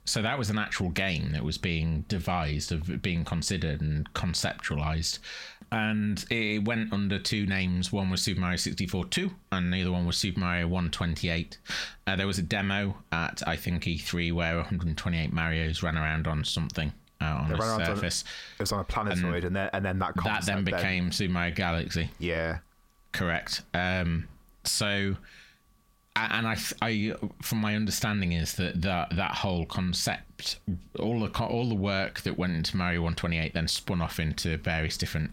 so that was an actual game that was being devised of being considered and conceptualized and it went under two names one was super mario 64 2 and the other one was super mario 128 uh, there was a demo at i think e3 where 128 marios ran around on something uh on the surface on, it was on a planetoid and, and then and then that concept that then became then... super mario galaxy yeah correct um so and i i from my understanding is that that that whole concept all the co- all the work that went into mario 128 then spun off into various different